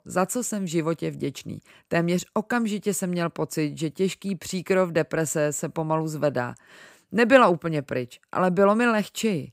za co jsem v životě vděčný. Téměř okamžitě jsem měl pocit, že těžký příkrov deprese se pomalu zvedá. Nebyla úplně pryč, ale bylo mi lehčeji.